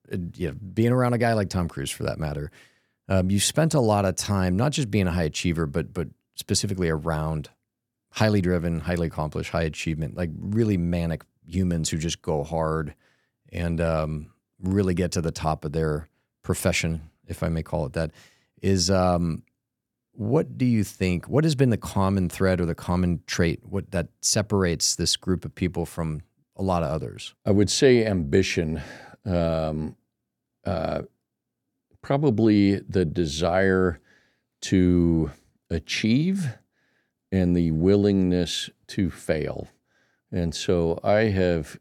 you know, being around a guy like Tom Cruise for that matter, um, you spent a lot of time, not just being a high achiever, but but specifically around. Highly driven, highly accomplished, high achievement, like really manic humans who just go hard and um, really get to the top of their profession, if I may call it that. Is um, what do you think, what has been the common thread or the common trait what, that separates this group of people from a lot of others? I would say ambition. Um, uh, probably the desire to achieve. And the willingness to fail. And so I have